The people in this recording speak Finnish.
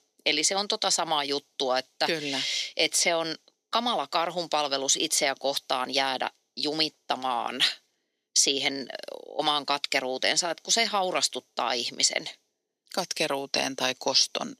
Eli se on tota samaa juttua, että, kyllä. että se on kamala karhunpalvelus itseä kohtaan jäädä jumittamaan siihen omaan katkeruuteensa, että kun se haurastuttaa ihmisen. Katkeruuteen tai koston